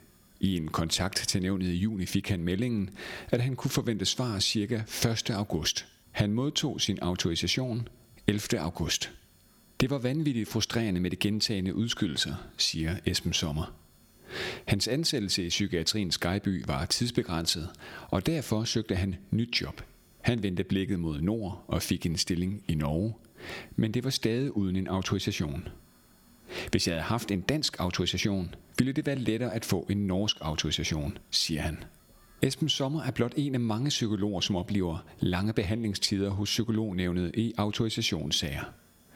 I en kontakt til nævnet i juni fik han meldingen, at han kunne forvente svar cirka 1. august. Han modtog sin autorisation 11. august. Det var vanvittigt frustrerende med det gentagende udskyldelser, siger Esben Sommer. Hans ansættelse i psykiatrien Skyby var tidsbegrænset, og derfor søgte han nyt job. Han vendte blikket mod Nord og fik en stilling i Norge, men det var stadig uden en autorisation. Hvis jeg havde haft en dansk autorisation, ville det være lettere at få en norsk autorisation, siger han. Espen Sommer er blot en af mange psykologer, som oplever lange behandlingstider hos psykolognævnet i autorisationssager.